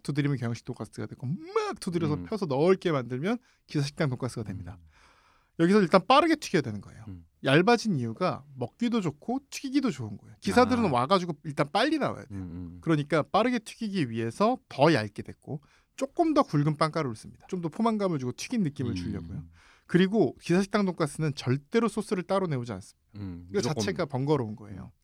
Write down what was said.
두드리면 경양식 돈가스가 되고 막 두드려서 음. 펴서 넣을 게 만들면 기사 식당 돈까스가 됩니다. 음. 여기서 일단 빠르게 튀겨야 되는 거예요. 음. 얇아진 이유가 먹기도 좋고 튀기기도 좋은 거예요. 기사들은 야. 와가지고 일단 빨리 나와야 돼요. 음, 음. 그러니까 빠르게 튀기기 위해서 더 얇게 됐고 조금 더 굵은 빵가루를 씁니다. 좀더 포만감을 주고 튀긴 느낌을 주려고요. 음, 음. 그리고 기사식당 돈가스는 절대로 소스를 따로 내오지 않습니다. 음, 이거 무조건... 자체가 번거로운 거예요.